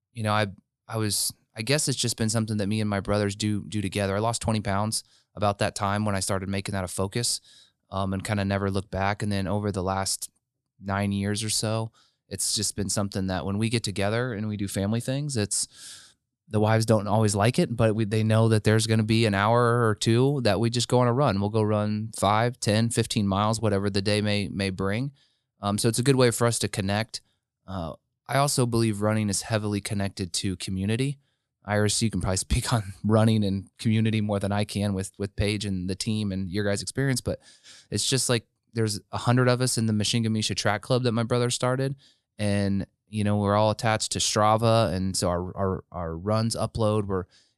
you know i i was i guess it's just been something that me and my brothers do do together i lost 20 pounds about that time when i started making that a focus um and kind of never looked back and then over the last 9 years or so it's just been something that when we get together and we do family things it's the wives don't always like it but we, they know that there's gonna be an hour or two that we just go on a run we'll go run 5 10 15 miles whatever the day may may bring um, so it's a good way for us to connect. Uh, I also believe running is heavily connected to community Iris, you can probably speak on running and community more than I can with with Paige and the team and your guys experience but it's just like there's a hundred of us in the machine, Gamesha track club that my brother started and you know we're all attached to strava and so our our, our runs upload where